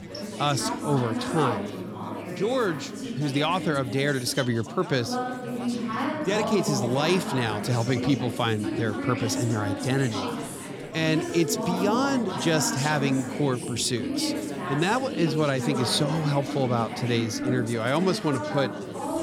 us over time. George, who's the author of Dare to Discover Your Purpose, dedicates his life now to helping people find their purpose and their identity. And it's beyond just having core pursuits. And that is what I think is so helpful about today's interview. I almost want to put